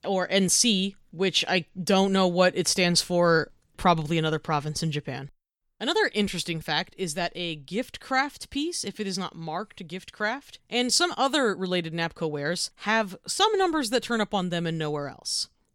or nc which i don't know what it stands for probably another province in japan Another interesting fact is that a gift craft piece, if it is not marked gift craft, and some other related Napco wares have some numbers that turn up on them and nowhere else.